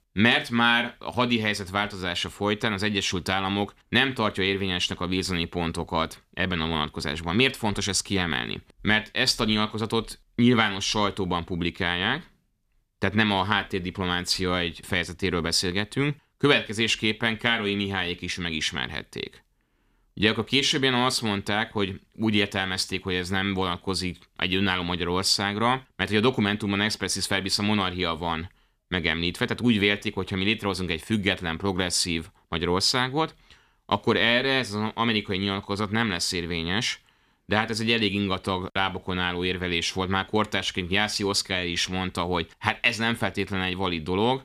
mert már a hadi helyzet változása folytán az Egyesült Államok nem tartja érvényesnek a Wilsoni pontokat ebben a vonatkozásban. Miért fontos ezt kiemelni? Mert ezt a nyilatkozatot nyilvános sajtóban publikálják, tehát nem a háttérdiplomácia egy fejezetéről beszélgetünk, következésképpen Károlyi Mihályék is megismerhették. Ugye akkor később azt mondták, hogy úgy értelmezték, hogy ez nem vonatkozik egy önálló Magyarországra, mert hogy a dokumentumban Expressis Felbis a monarchia van megemlítve, tehát úgy vélték, ha mi létrehozunk egy független, progresszív Magyarországot, akkor erre ez az amerikai nyilatkozat nem lesz érvényes, de hát ez egy elég ingatag lábokon álló érvelés volt. Már kortásként Jászi Oszkár is mondta, hogy hát ez nem feltétlenül egy valid dolog,